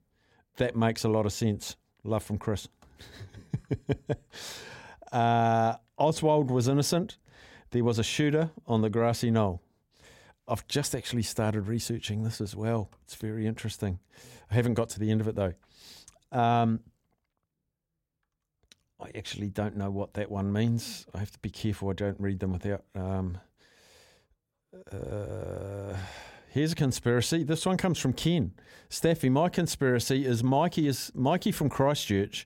That makes a lot of sense. Love from Chris. uh, Oswald was innocent. There was a shooter on the Grassy Knoll. I've just actually started researching this as well. It's very interesting. I haven't got to the end of it, though. Um, I actually don't know what that one means. I have to be careful I don't read them without... Um, uh, here's a conspiracy. This one comes from Ken. Staffy, my conspiracy is Mikey is Mikey from Christchurch